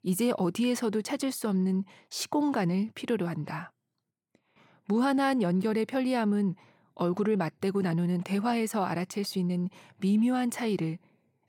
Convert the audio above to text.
이제 어디에서도 찾을 수 없는 시공간을 필요로 한다. 무한한 연결의 편리함은 얼굴을 맞대고 나누는 대화에서 알아챌 수 있는 미묘한 차이를